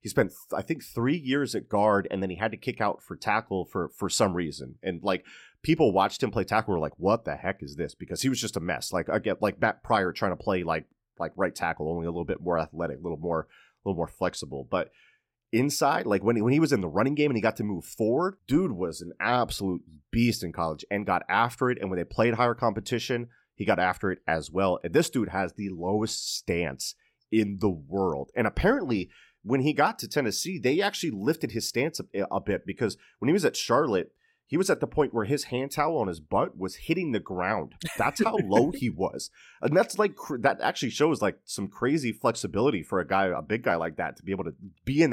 He spent th- I think 3 years at guard and then he had to kick out for tackle for for some reason. And like people watched him play tackle were like what the heck is this because he was just a mess. Like I get like back prior trying to play like like right tackle, only a little bit more athletic, a little more a little more flexible, but Inside, like when he, when he was in the running game and he got to move forward, dude was an absolute beast in college and got after it. And when they played higher competition, he got after it as well. And this dude has the lowest stance in the world. And apparently, when he got to Tennessee, they actually lifted his stance a, a bit because when he was at Charlotte, he was at the point where his hand towel on his butt was hitting the ground. That's how low he was. And that's like, cr- that actually shows like some crazy flexibility for a guy, a big guy like that, to be able to be in